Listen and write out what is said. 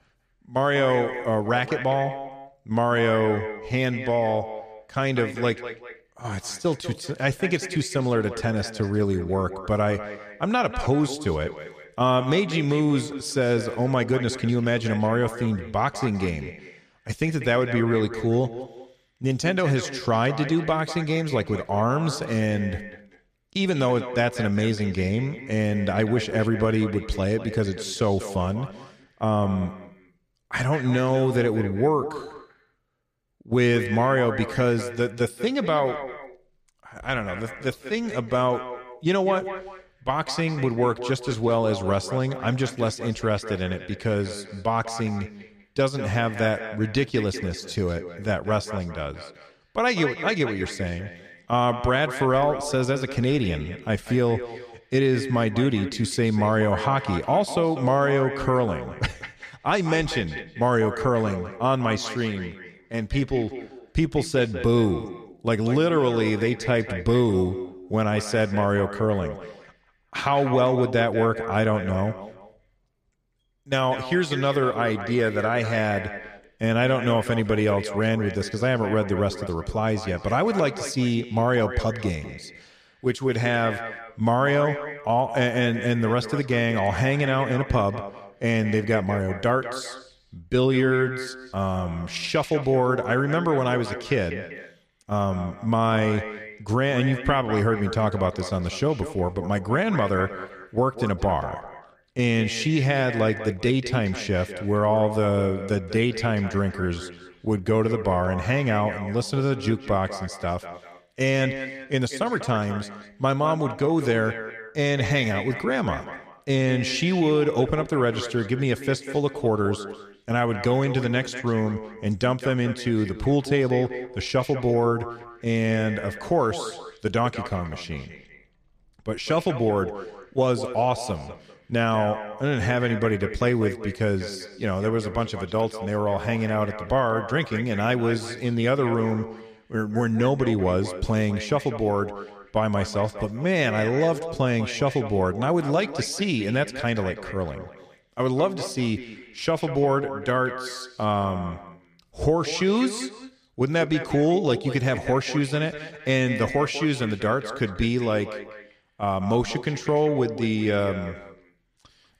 Mario uh, racquetball, Mario handball? Kind of like oh, it's still too. I think it's too similar to tennis to really work. But I, I'm not opposed to it. Uh, Meiji Moose says, "Oh my goodness, can you imagine a Mario themed boxing game?" I think that that would be really cool. Nintendo has tried to do boxing games, like with Arms, and even though that's an amazing game, and I wish everybody would play it because it's so fun, um, I don't know that it would work with Mario because the the thing about I don't know the, the thing about you know what boxing would work just as well as wrestling. I'm just less interested in it because boxing. Does't have that ridiculousness to it that wrestling does. but I get what, I get what you're saying. Uh, Brad Farrell says as a Canadian, I feel it is my duty to say Mario Hockey, also Mario Curling. I mentioned Mario Curling on my stream and people people said boo. Like literally they typed boo when I said Mario Curling. How well would that work? I don't know now here's another idea that i had and i don't know if anybody else ran with this because i haven't read the rest of the replies yet but i would like to see mario pub games which would have mario all, and, and the rest of the gang all hanging out in a pub and they've got mario darts billiards um, shuffleboard i remember when i was a kid um, my grand and you've probably heard me talk about this on the show before but my grandmother worked in a bar and she had like the daytime shift where all the the daytime drinkers would go to the bar and hang out and listen to the jukebox and stuff and in the summer times my mom would go there and hang out with grandma and she would open up the register give me a fistful of quarters and i would go into the next room and dump them into the pool table the shuffleboard and of course the donkey kong machine but shuffleboard was awesome now, I didn't have anybody to play with because, you know, there was a bunch of adults and they were all hanging out at the bar drinking. And I was in the other room where, where nobody was playing shuffleboard by myself. But man, I loved playing shuffleboard. And I would like to see, and that's kind of like curling, I would love to see shuffleboard, darts, um, horseshoes. Wouldn't that be cool? Like you could have horseshoes in it, and the horseshoes and the darts could be like, uh, motion control with the, um,